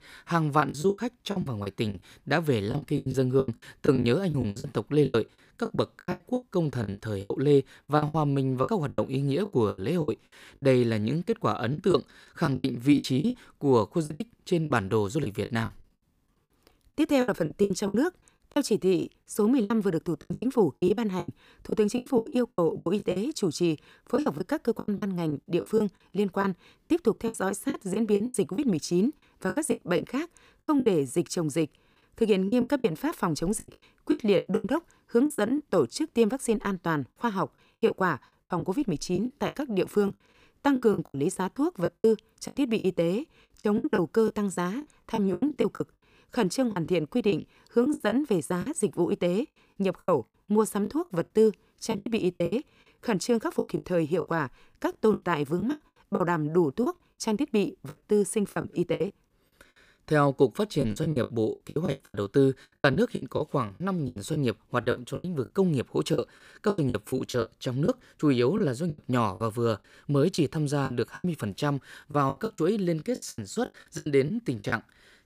hàng vạn du khách trong và ngoài tỉnh đã về Lâm Kinh dân hương tưởng nhớ anh hùng dân tộc Lê Lợi các bậc khai quốc công thần thời hậu Lê và hòa mình vào các hoạt động ý nghĩa của lễ hội. Đây là những kết quả ấn tượng khẳng định vị trí của khu di tích trên bản đồ du lịch Việt Nam. Tiếp theo là phần tin trong nước. Theo chỉ thị số 15 vừa được Thủ tướng Chính phủ ký ban hành, Thủ tướng Chính phủ yêu cầu Bộ Y tế chủ trì phối hợp với các cơ quan ban ngành địa phương liên quan tiếp tục theo dõi sát diễn biến dịch Covid-19 và các dịch bệnh khác, không để dịch chồng dịch thực hiện nghiêm các biện pháp phòng chống dịch, quyết liệt đôn đốc hướng dẫn tổ chức tiêm vaccine an toàn, khoa học, hiệu quả phòng COVID-19 tại các địa phương, tăng cường quản lý giá thuốc, vật tư, trang thiết bị y tế, chống đầu cơ tăng giá, tham nhũng tiêu cực, khẩn trương hoàn thiện quy định hướng dẫn về giá dịch vụ y tế, nhập khẩu, mua sắm thuốc, vật tư, trang thiết bị y tế, khẩn trương khắc phục kịp thời hiệu quả các tồn tại vướng mắc, bảo đảm đủ thuốc, trang thiết bị, vật tư sinh phẩm y tế. Theo Cục Phát triển Doanh nghiệp Bộ Kế hoạch và Đầu tư, cả nước hiện có khoảng 5.000 doanh nghiệp hoạt động trong lĩnh vực công nghiệp hỗ trợ. Các doanh nghiệp phụ trợ trong nước chủ yếu là doanh nghiệp nhỏ và vừa mới chỉ tham gia được 20% vào các chuỗi liên kết sản xuất dẫn đến tình trạng.